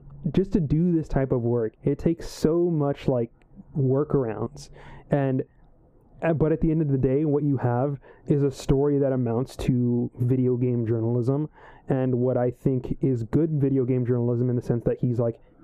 just to do this type of work it takes so much like workarounds and but at the end of the day what you have is a story that amounts to video game journalism and what i think is good video game journalism in the sense that he's like